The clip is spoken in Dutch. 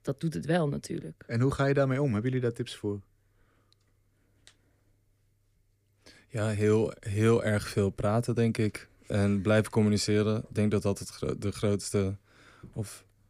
dat doet het wel natuurlijk. En hoe ga je daarmee om? Hebben jullie daar tips voor? Ja, heel, heel erg veel praten, denk ik. En blijven communiceren. Ik denk dat dat het gro- de grootste... Of,